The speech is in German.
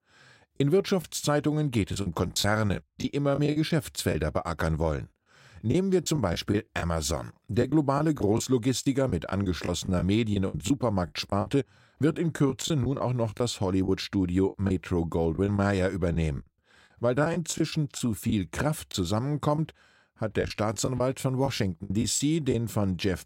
In Wirtschaftszeitungen geht es um Konzerne, die immer mehr Geschäftsfelder beackern wollen. Nehmen wir zum Beispiel Amazon. Der globale Großlogistiker mit angeschlossener Medien- und Supermarktsparte wird in Kürze nun auch noch das Hollywood-Studio Metro-Goldwyn-Mayer übernehmen. Weil da inzwischen zu viel Kraft zusammenkommt, hat der Staatsanwalt von Washington DC den von Jeff